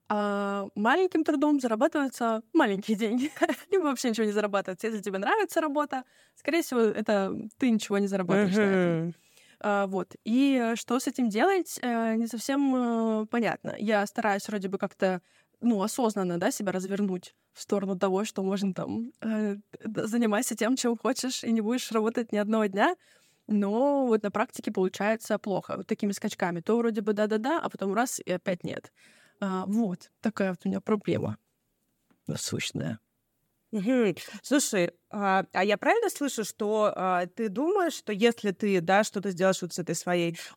а маленьким трудом зарабатываются маленькие деньги. И вообще ничего не зарабатывается. Если тебе нравится работа, скорее всего, это ты ничего не зарабатываешь. Вот. И что с этим делать, не совсем понятно Я стараюсь вроде бы как-то ну, осознанно да, себя развернуть В сторону того, что можно там, заниматься тем, чем хочешь И не будешь работать ни одного дня Но вот на практике получается плохо вот Такими скачками То вроде бы да-да-да, а потом раз и опять нет Вот такая вот у меня проблема насущная Угу. Слушай, а я правильно слышу, что ты думаешь, что если ты да, что-то сделаешь вот с этой своей